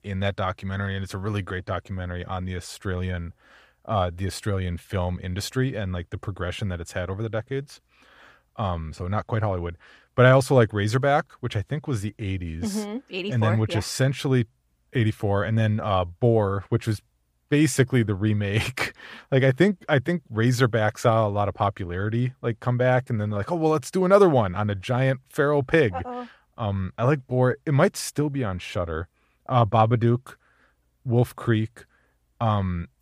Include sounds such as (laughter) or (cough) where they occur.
that documentary. And it's a really great documentary on the Australian uh the Australian film industry and like the progression that it's had over the decades. Um so not quite Hollywood. But I also like Razorback, which I think was the mm-hmm. eighties. And then which yeah. essentially 84, and then uh, Boar, which was basically the remake. (laughs) like, I think I think Razorback saw a lot of popularity, like, come back, and then they're like, oh, well, let's do another one on a giant feral pig. Uh-oh. Um, I like Boar, it might still be on Shutter. uh, Babadook, Wolf Creek. Um,